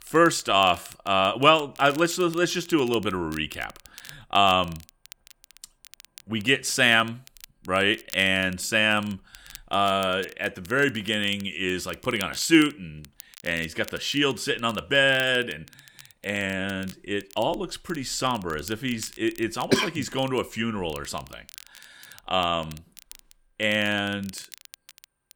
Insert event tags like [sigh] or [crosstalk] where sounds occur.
first off, uh, well, uh, let's, let's just do a little bit of a recap. Um, we get Sam, right? And Sam, uh, at the very beginning, is like putting on a suit and, and he's got the shield sitting on the bed. And and it all looks pretty somber, as if he's. It, it's almost [coughs] like he's going to a funeral or something. Um, and